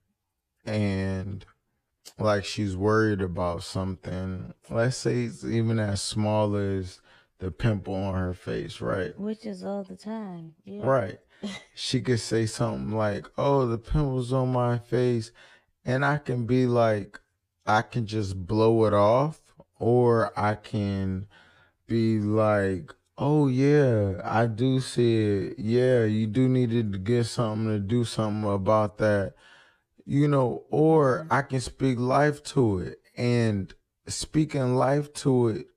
and, like, she's worried about something. Let's say it's even as small as the pimple on her face, right? Which is all the time. Yeah. Right. she could say something like, oh, the pimple's on my face. And I can be like, I can just blow it off, or I can be like oh yeah I do see it. yeah you do need to get something to do something about that you know or I can speak life to it and speaking life to it